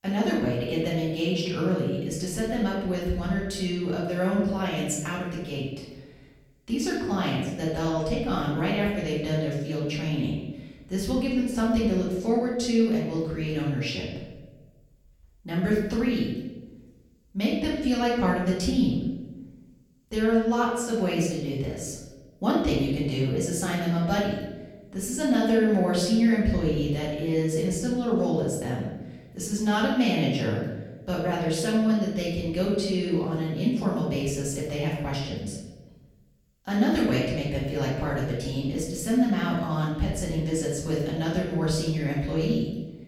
another way to get them engaged early is to set them up with one or two of their own clients out of the gate these are clients that they'll take on right after they've done their field training this will give them something to look forward to and will create ownership number 3 make them feel like part of the team there are lots of ways to do this one thing you can do is assign them a buddy. This is another more senior employee that is in a similar role as them. This is not a manager, but rather someone that they can go to on an informal basis if they have questions. Another way to make them feel like part of the team is to send them out on pet sitting visits with another more senior employee.